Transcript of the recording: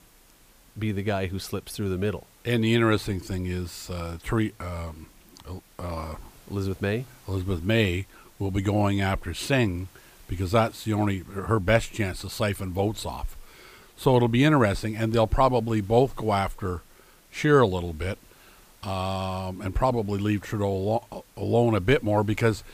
be the guy who slips through the middle. And the interesting thing is, uh, three, um, uh, Elizabeth May, Elizabeth May, will be going after Singh because that's the only her best chance to siphon votes off. So it'll be interesting, and they'll probably both go after Sheer a little bit. Um, and probably leave Trudeau alo- alone a bit more because